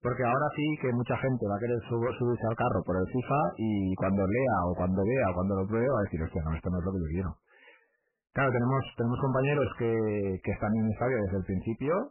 Porque ahora sí que mucha gente va a querer sub- subirse al carro por el FIFA y cuando lea o cuando vea o cuando lo pruebe va a decir, hostia, no, esto no es lo que yo quiero. Claro, tenemos, tenemos compañeros que, que están en Estadia desde el principio